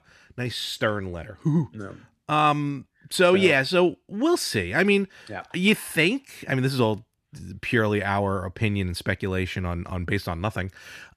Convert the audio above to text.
nice stern letter. no. Um. So no. yeah. So we'll see. I mean, yeah. You think? I mean, this is all purely our opinion and speculation on, on based on nothing